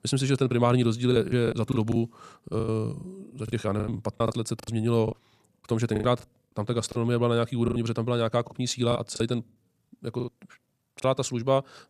Myslím si, že ten primární rozdíl je, že za tu dobu, za těch, já nevím, 15 let se to změnilo v tom, že tenkrát tam ta gastronomie byla na nějaký úrovni, protože tam byla nějaká kupní síla a celý ten, jako, celá ta služba